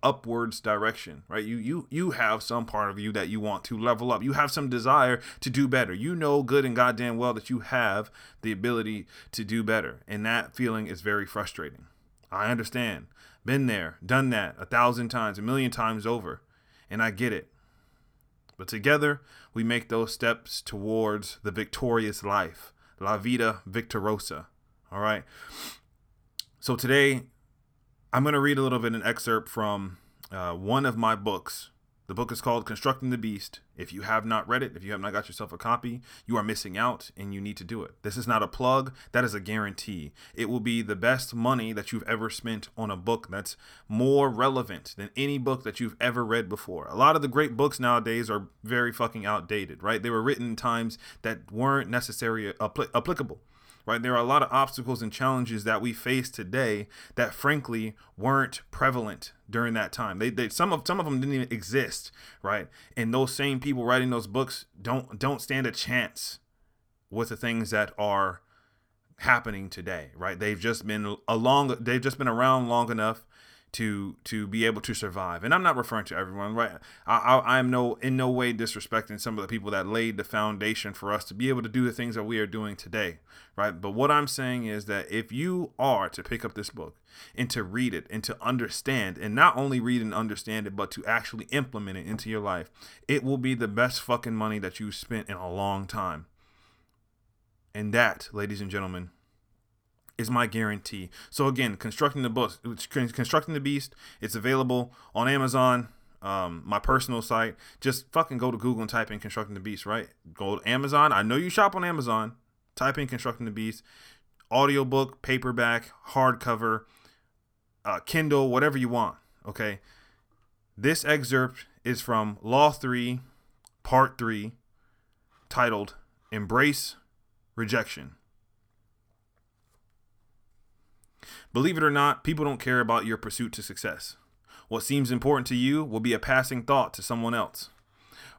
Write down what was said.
upwards direction. Right. You you you have some part of you that you want to level up. You have some desire to do better. You know good and goddamn well that you have the ability to do better. And that feeling is very frustrating. I understand. Been there, done that a thousand times, a million times over. And I get it, but together we make those steps towards the victorious life, la vida victorosa. All right. So today, I'm going to read a little bit an excerpt from uh, one of my books. The book is called Constructing the Beast. If you have not read it, if you have not got yourself a copy, you are missing out and you need to do it. This is not a plug, that is a guarantee. It will be the best money that you've ever spent on a book that's more relevant than any book that you've ever read before. A lot of the great books nowadays are very fucking outdated, right? They were written in times that weren't necessarily apl- applicable. Right. There are a lot of obstacles and challenges that we face today that, frankly, weren't prevalent during that time. They, they some of some of them didn't even exist. Right. And those same people writing those books don't don't stand a chance with the things that are happening today. Right. They've just been along. They've just been around long enough to to be able to survive and i'm not referring to everyone right i i am no in no way disrespecting some of the people that laid the foundation for us to be able to do the things that we are doing today right but what i'm saying is that if you are to pick up this book and to read it and to understand and not only read and understand it but to actually implement it into your life it will be the best fucking money that you've spent in a long time and that ladies and gentlemen is my guarantee. So again, constructing the, books, constructing the beast, it's available on Amazon, um, my personal site. Just fucking go to Google and type in constructing the beast, right? Go to Amazon. I know you shop on Amazon. Type in constructing the beast, audiobook, paperback, hardcover, uh, Kindle, whatever you want. Okay. This excerpt is from Law 3, Part 3, titled Embrace Rejection. Believe it or not, people don't care about your pursuit to success. What seems important to you will be a passing thought to someone else.